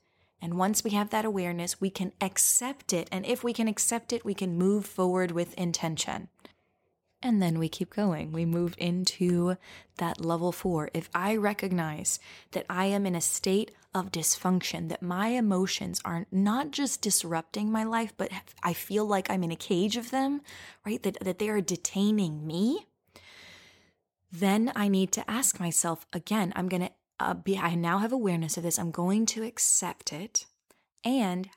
And once we have that awareness, we can accept it. And if we can accept it, we can move forward with intention. And then we keep going. We move into that level four. If I recognize that I am in a state of dysfunction, that my emotions aren't just disrupting my life, but I feel like I'm in a cage of them, right? That, that they are detaining me, then I need to ask myself again, I'm going to. Uh, i now have awareness of this i'm going to accept it and